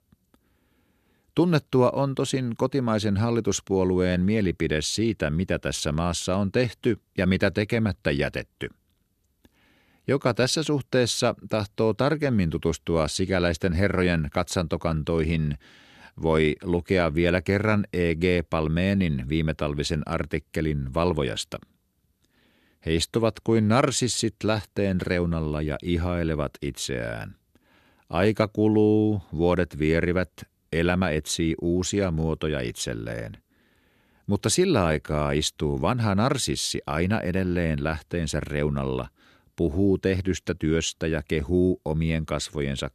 Tunnettua on tosin kotimaisen hallituspuolueen mielipide siitä, mitä tässä maassa on tehty ja mitä tekemättä jätetty. Joka tässä suhteessa tahtoo tarkemmin tutustua sikäläisten herrojen katsantokantoihin, voi lukea vielä kerran EG Palmeenin viime talvisen artikkelin valvojasta. He istuvat kuin narsissit lähteen reunalla ja ihailevat itseään. Aika kuluu, vuodet vierivät, elämä etsii uusia muotoja itselleen. Mutta sillä aikaa istuu vanha narsissi aina edelleen lähteensä reunalla, puhuu tehdystä työstä ja kehuu omien kasvojensa